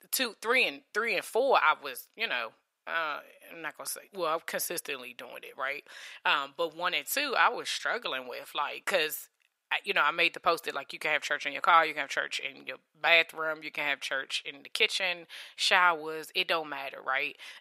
two three and three and four I was you know uh I'm not gonna say well I'm consistently doing it right um but one and two I was struggling with like because I, you know, I made the post that like, you can have church in your car, you can have church in your bathroom, you can have church in the kitchen, showers, it don't matter, right?